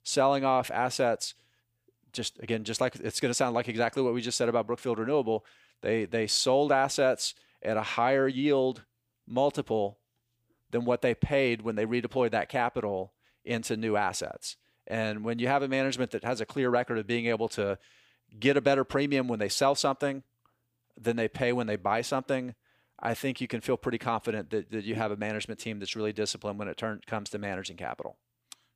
selling off assets just again just like it's going to sound like exactly what we just said about Brookfield Renewable they they sold assets at a higher yield multiple than what they paid when they redeployed that capital into new assets and when you have a management that has a clear record of being able to, get a better premium when they sell something than they pay when they buy something i think you can feel pretty confident that, that you have a management team that's really disciplined when it turn- comes to managing capital